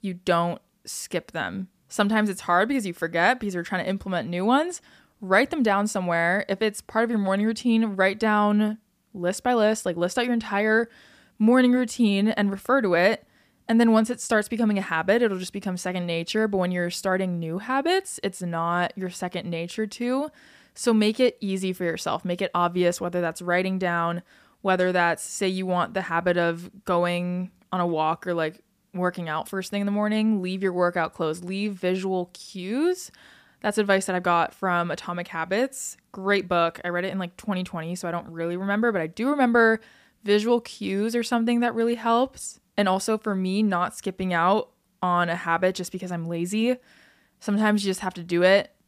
you don't skip them. Sometimes it's hard because you forget, because you're trying to implement new ones. Write them down somewhere. If it's part of your morning routine, write down list by list, like list out your entire morning routine and refer to it. And then once it starts becoming a habit, it'll just become second nature. But when you're starting new habits, it's not your second nature to. So make it easy for yourself. Make it obvious, whether that's writing down, whether that's, say, you want the habit of going on a walk or like working out first thing in the morning, leave your workout clothes, leave visual cues. That's advice that I've got from Atomic Habits. Great book. I read it in like 2020, so I don't really remember. But I do remember visual cues or something that really helps. And also for me, not skipping out on a habit just because I'm lazy. Sometimes you just have to do it.